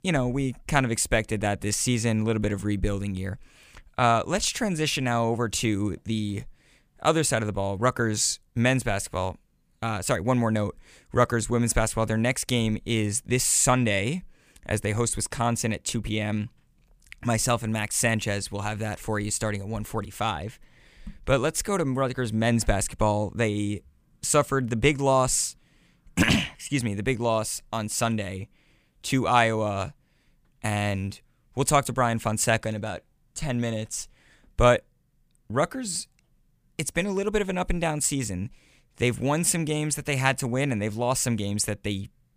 you know we kind of expected that this season, a little bit of rebuilding year. Uh, let's transition now over to the other side of the ball, Rutgers men's basketball. Uh, sorry, one more note, Rutgers women's basketball. Their next game is this Sunday, as they host Wisconsin at 2 p.m. Myself and Max Sanchez will have that for you starting at 145. But let's go to Rutgers men's basketball. They suffered the big loss, excuse me, the big loss on Sunday to Iowa. And we'll talk to Brian Fonseca in about 10 minutes. But Rutgers, it's been a little bit of an up and down season. They've won some games that they had to win, and they've lost some games that they